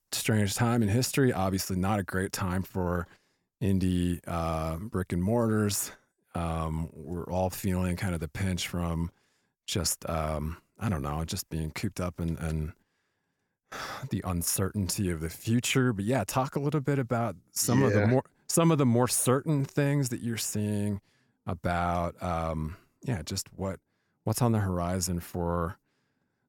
strange time in history. Obviously, not a great time for indie uh, brick and mortars. Um, we're all feeling kind of the pinch from just um, I don't know, just being cooped up and in, in the uncertainty of the future. But yeah, talk a little bit about some yeah. of the more some of the more certain things that you're seeing about. Um, yeah, just what what's on the horizon for